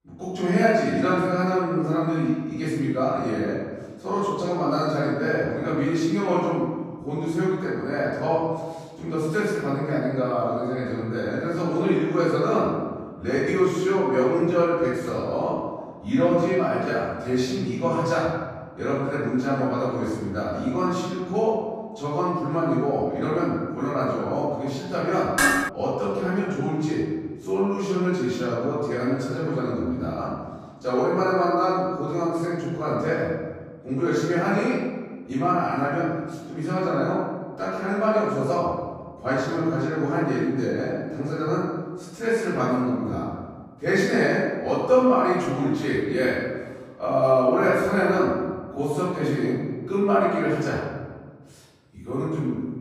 꼭좀 해야지. 이런 생각하는 사람들이 있겠습니까? 예. 서로 조차고 만나는 자리인데 우리가 미리 신경을 좀 곤두 세우기 때문에 더좀더 더 스트레스를 받는 게 아닌가 그런 생각이 드는데 그래서 오늘 일부에서는 레디오쇼 명절 백서 이러지 말자. 대신 이거 하자. 여러분들의 문자 한번 받아보겠습니다. 이건 싫고 저건 불만이고 이러면 곤란하죠. 그게 싫다면 어떻게 하면 좋을지 솔루션을 제시하고 대안을 찾아보자는 겁니다. 자 오랜만에 만난 고등학생 조커한테 공부 열심히 하니 이만 안 하면 좀 이상하잖아요. 딱히 할 말이 없어서 관심을 가지려고 한 얘기인데 당사자는 스트레스를 받는 겁니다. 대신에 어떤 말이 좋을지 예 어, 올해 선에는고수톱 대신 끝말잇기를 하자. 이거는 좀